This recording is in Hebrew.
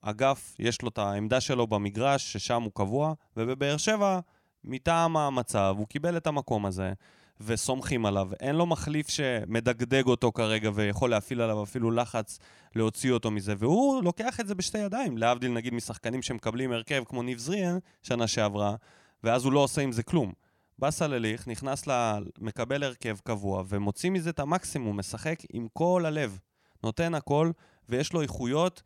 אגף, יש לו את העמדה שלו במגרש, ששם הוא קבוע, ובבאר שבע, מטעם המצב, הוא קיבל את המקום הזה. וסומכים עליו, אין לו מחליף שמדגדג אותו כרגע ויכול להפעיל עליו אפילו לחץ להוציא אותו מזה, והוא לוקח את זה בשתי ידיים, להבדיל נגיד משחקנים שמקבלים הרכב כמו ניף זריאן שנה שעברה, ואז הוא לא עושה עם זה כלום. באסל אליך, נכנס למקבל הרכב קבוע, ומוציא מזה את המקסימום, משחק עם כל הלב, נותן הכל, ויש לו איכויות